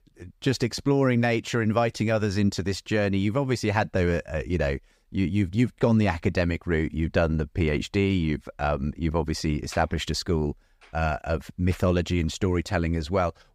just exploring nature inviting others into this journey you've obviously had though you know you you've you've gone the academic route you've done the phd you've um you've obviously established a school uh, of mythology and storytelling as well